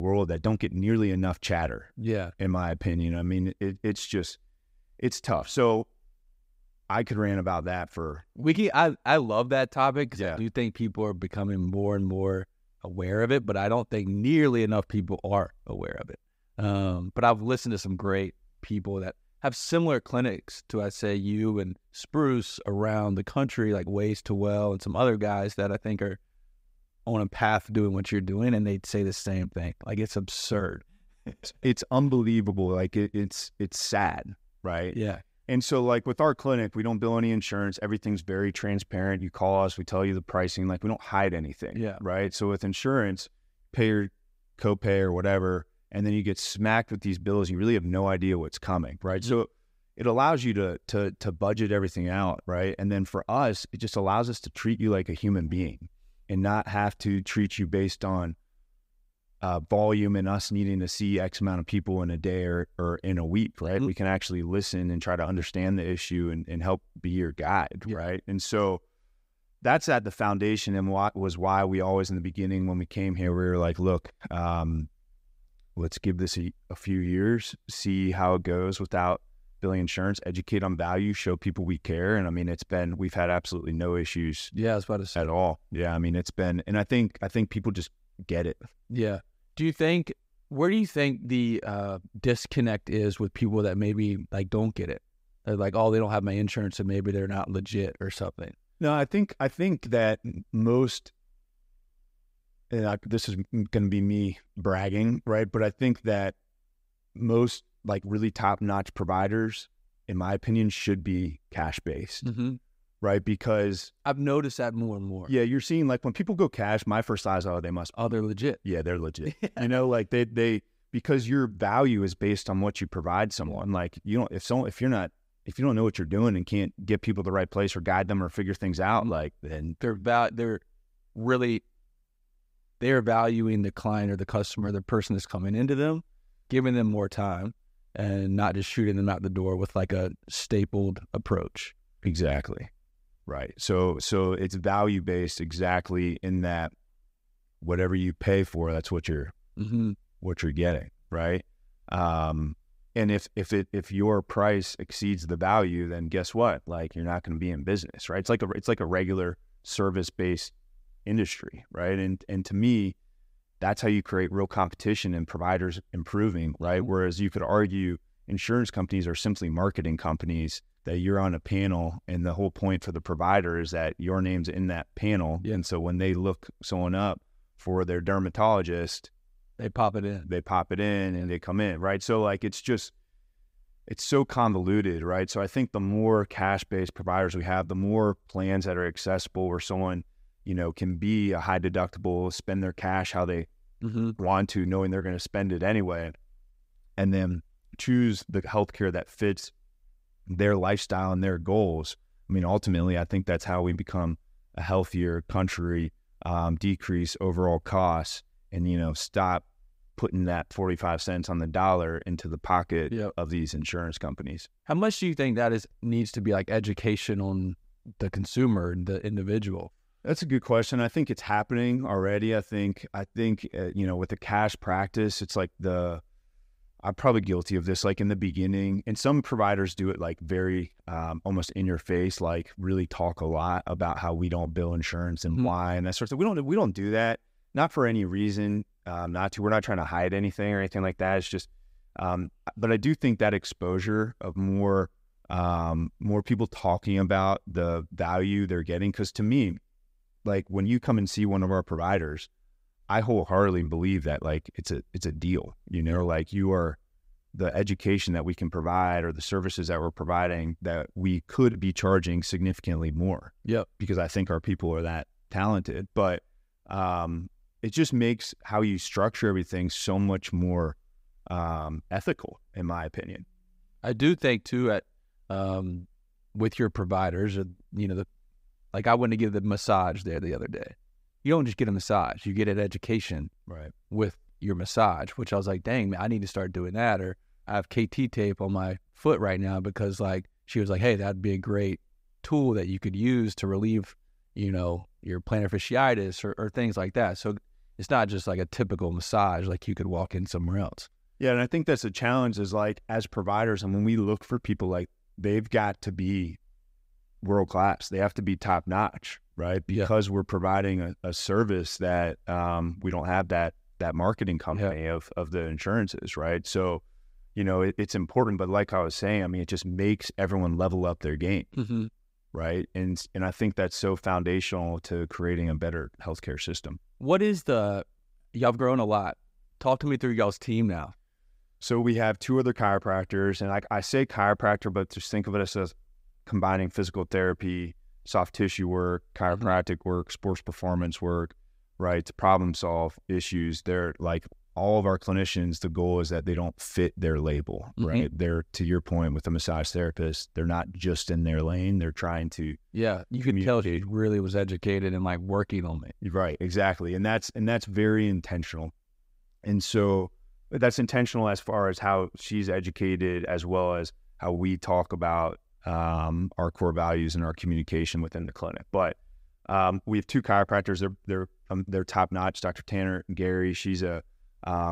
world that don't get nearly enough chatter. Yeah, in my opinion, I mean, it, it's just, it's tough. So, I could rant about that for. Wiki, I I love that topic because I yeah. do think people are becoming more and more aware of it, but I don't think nearly enough people are aware of it. Um, but I've listened to some great people that. Have similar clinics to I say you and Spruce around the country, like Ways to Well, and some other guys that I think are on a path doing what you're doing, and they'd say the same thing. Like it's absurd. It's unbelievable. Like it's it's sad, right? Yeah. And so, like with our clinic, we don't bill any insurance, everything's very transparent. You call us, we tell you the pricing, like we don't hide anything. Yeah, right. So with insurance, pay your copay or whatever. And then you get smacked with these bills. And you really have no idea what's coming, right? So it allows you to, to to budget everything out, right? And then for us, it just allows us to treat you like a human being, and not have to treat you based on uh, volume and us needing to see X amount of people in a day or or in a week, right? Mm-hmm. We can actually listen and try to understand the issue and, and help be your guide, yeah. right? And so that's at the foundation, and what was why we always in the beginning when we came here, we were like, look. Um, Let's give this a, a few years, see how it goes without billing insurance, educate on value, show people we care. And I mean, it's been, we've had absolutely no issues yeah, about to say. at all. Yeah. I mean, it's been, and I think, I think people just get it. Yeah. Do you think, where do you think the uh, disconnect is with people that maybe like don't get it? They're like, oh, they don't have my insurance and so maybe they're not legit or something. No, I think, I think that most, and I, this is going to be me bragging, right? But I think that most, like, really top notch providers, in my opinion, should be cash based, mm-hmm. right? Because I've noticed that more and more. Yeah. You're seeing, like, when people go cash, my first size is, oh, they must. Be. Oh, they're legit. Yeah. They're legit. Yeah. You know, like, they, they because your value is based on what you provide someone. Like, you don't, if so, if you're not, if you don't know what you're doing and can't get people the right place or guide them or figure things out, mm-hmm. like, then they're, they're really, they're valuing the client or the customer, or the person that's coming into them, giving them more time and not just shooting them out the door with like a stapled approach. Exactly. Right. So so it's value based exactly in that whatever you pay for that's what you're mm-hmm. what you're getting, right? Um and if if it if your price exceeds the value then guess what? Like you're not going to be in business, right? It's like a it's like a regular service based industry, right? And and to me, that's how you create real competition and providers improving, right? Mm-hmm. Whereas you could argue insurance companies are simply marketing companies that you're on a panel and the whole point for the provider is that your name's in that panel. Yeah. And so when they look someone up for their dermatologist, they pop it in. They pop it in and they come in. Right. So like it's just it's so convoluted, right? So I think the more cash based providers we have, the more plans that are accessible or someone you know, can be a high deductible, spend their cash how they mm-hmm. want to, knowing they're going to spend it anyway, and then choose the healthcare that fits their lifestyle and their goals. I mean, ultimately, I think that's how we become a healthier country, um, decrease overall costs, and you know, stop putting that forty-five cents on the dollar into the pocket yep. of these insurance companies. How much do you think that is needs to be like education on the consumer, the individual? that's a good question I think it's happening already I think I think uh, you know with the cash practice it's like the I'm probably guilty of this like in the beginning and some providers do it like very um, almost in your face like really talk a lot about how we don't bill insurance and mm-hmm. why and that sort of thing. we don't we don't do that not for any reason um, not to we're not trying to hide anything or anything like that it's just um, but I do think that exposure of more um, more people talking about the value they're getting because to me, like when you come and see one of our providers, I wholeheartedly believe that like it's a it's a deal. You know, yeah. like you are the education that we can provide or the services that we're providing that we could be charging significantly more. Yep. Because I think our people are that talented. But um it just makes how you structure everything so much more um ethical, in my opinion. I do think too at um with your providers or you know, the Like I went to give the massage there the other day. You don't just get a massage; you get an education with your massage. Which I was like, "Dang man, I need to start doing that." Or I have KT tape on my foot right now because, like, she was like, "Hey, that'd be a great tool that you could use to relieve, you know, your plantar fasciitis or or things like that." So it's not just like a typical massage like you could walk in somewhere else. Yeah, and I think that's a challenge is like as providers, and when we look for people, like they've got to be world class. They have to be top notch, right? Yeah. Because we're providing a, a service that um, we don't have that that marketing company yeah. of, of the insurances, right? So, you know, it, it's important. But like I was saying, I mean, it just makes everyone level up their game. Mm-hmm. Right. And and I think that's so foundational to creating a better healthcare system. What is the y'all have grown a lot. Talk to me through y'all's team now. So we have two other chiropractors and I I say chiropractor, but just think of it as a Combining physical therapy, soft tissue work, chiropractic mm-hmm. work, sports performance work, right, to problem solve issues. They're like all of our clinicians, the goal is that they don't fit their label. Mm-hmm. Right. They're to your point with a the massage therapist. They're not just in their lane. They're trying to Yeah. You can tell she really was educated and like working on it. Right, exactly. And that's and that's very intentional. And so that's intentional as far as how she's educated as well as how we talk about. Um, our core values and our communication within the clinic. But um, we have two chiropractors, they're, they're, um, they're top notch. Dr. Tanner and Gary, she's a,